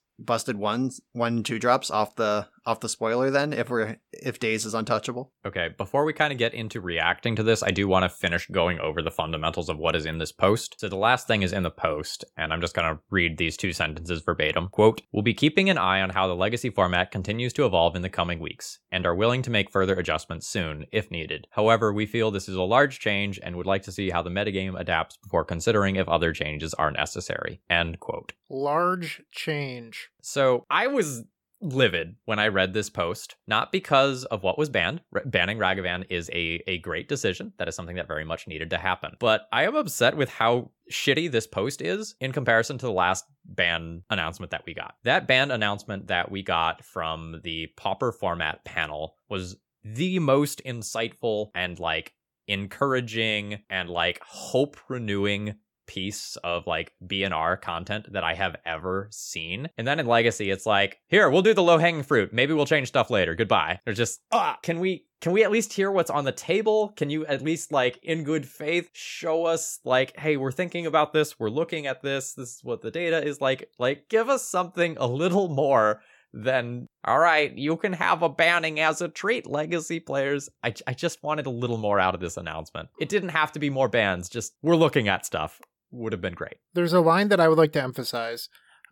busted ones, one, two drops off the off the spoiler then if we're if days is untouchable okay before we kind of get into reacting to this i do want to finish going over the fundamentals of what is in this post so the last thing is in the post and i'm just going to read these two sentences verbatim quote we'll be keeping an eye on how the legacy format continues to evolve in the coming weeks and are willing to make further adjustments soon if needed however we feel this is a large change and would like to see how the metagame adapts before considering if other changes are necessary end quote large change so i was livid when i read this post not because of what was banned Re- banning ragavan is a a great decision that is something that very much needed to happen but i am upset with how shitty this post is in comparison to the last ban announcement that we got that ban announcement that we got from the popper format panel was the most insightful and like encouraging and like hope renewing Piece of like B content that I have ever seen, and then in Legacy, it's like, here we'll do the low hanging fruit. Maybe we'll change stuff later. Goodbye. They're just ah. Can we can we at least hear what's on the table? Can you at least like in good faith show us like, hey, we're thinking about this. We're looking at this. This is what the data is like. Like, give us something a little more than all right. You can have a banning as a treat. Legacy players, I I just wanted a little more out of this announcement. It didn't have to be more bans. Just we're looking at stuff. Would have been great. There's a line that I would like to emphasize.